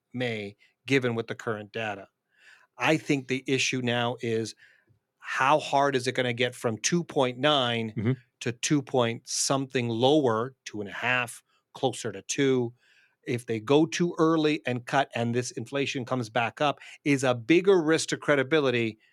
May, given with the current data. I think the issue now is how hard is it going to get from 2.9 mm-hmm. to 2. Point something lower, two and a half, closer to two if they go too early and cut and this inflation comes back up is a bigger risk to credibility